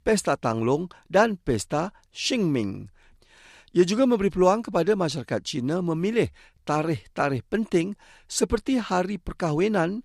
Pesta Tanglong dan Pesta Xingming. Ia juga memberi peluang kepada masyarakat China memilih tarikh-tarikh penting seperti hari perkahwinan,